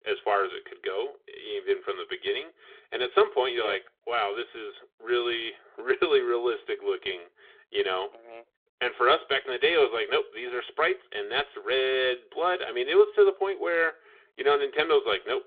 As far as it could go, even from the beginning. And at some point, you're mm-hmm. like, wow, this is really, really realistic looking, you know? Mm-hmm. And for us back in the day, it was like, nope, these are sprites and that's red blood. I mean, it was to the point where. You know Nintendo's like, "Nope,